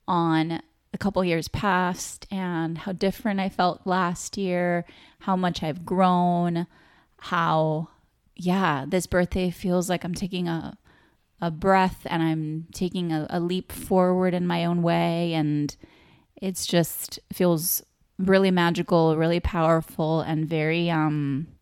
on a couple years past and how different I felt last year, how much I've grown, how yeah, this birthday feels like I'm taking a a breath and I'm taking a, a leap forward in my own way. And it's just feels really magical, really powerful, and very um